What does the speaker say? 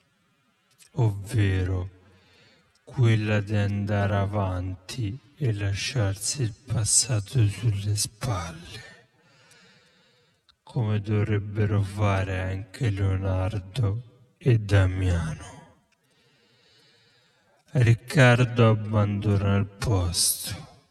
ovvero quella di andare avanti e lasciarsi il passato sulle spalle, come dovrebbero fare anche Leonardo e Damiano. Riccardo abbandona il posto,